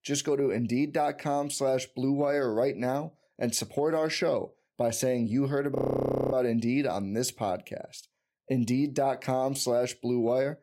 Just go to indeed.com slash blue wire right now and support our show by saying you heard about Indeed on this podcast. Indeed.com slash Bluewire,